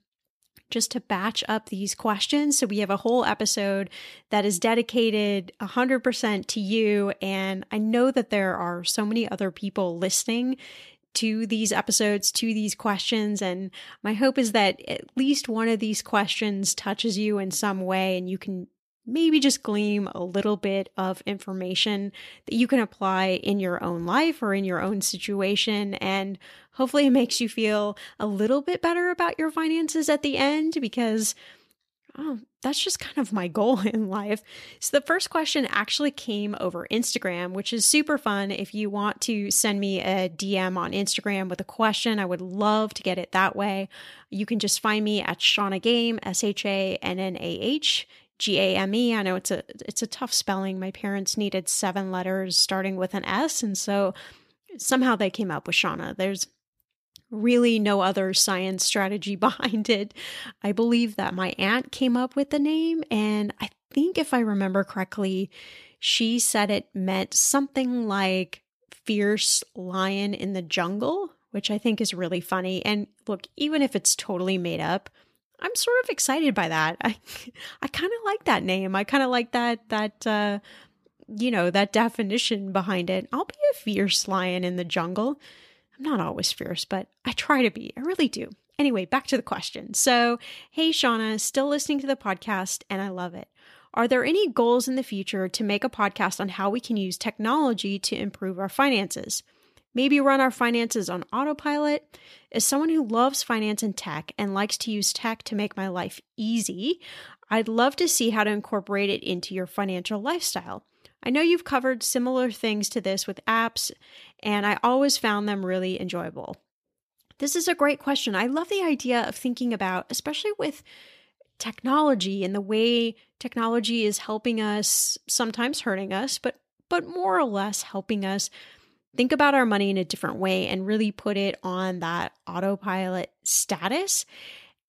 just to batch up these questions. So we have a whole episode that is dedicated 100% to you. And I know that there are so many other people listening. To these episodes, to these questions. And my hope is that at least one of these questions touches you in some way and you can maybe just gleam a little bit of information that you can apply in your own life or in your own situation. And hopefully it makes you feel a little bit better about your finances at the end because, oh. That's just kind of my goal in life. So the first question actually came over Instagram, which is super fun. If you want to send me a DM on Instagram with a question, I would love to get it that way. You can just find me at Shauna Game, S-H-A-N-N-A-H, G-A-M-E. I know it's a it's a tough spelling. My parents needed seven letters starting with an S. And so somehow they came up with Shauna. There's Really, no other science strategy behind it. I believe that my aunt came up with the name, and I think, if I remember correctly, she said it meant something like "fierce lion in the jungle," which I think is really funny. And look, even if it's totally made up, I'm sort of excited by that. I, I kind of like that name. I kind of like that that uh, you know that definition behind it. I'll be a fierce lion in the jungle. Not always fierce, but I try to be. I really do. Anyway, back to the question. So, hey, Shauna, still listening to the podcast and I love it. Are there any goals in the future to make a podcast on how we can use technology to improve our finances? Maybe run our finances on autopilot? As someone who loves finance and tech and likes to use tech to make my life easy, I'd love to see how to incorporate it into your financial lifestyle. I know you've covered similar things to this with apps and I always found them really enjoyable. This is a great question. I love the idea of thinking about especially with technology and the way technology is helping us sometimes hurting us but but more or less helping us think about our money in a different way and really put it on that autopilot status.